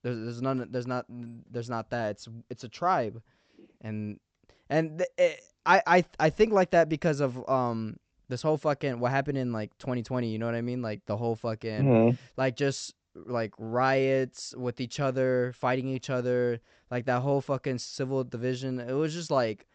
there's none there's not there's not that it's it's a tribe and and it, i i i think like that because of um this whole fucking what happened in like 2020 you know what i mean like the whole fucking mm-hmm. like just like riots with each other, fighting each other, like that whole fucking civil division. It was just like,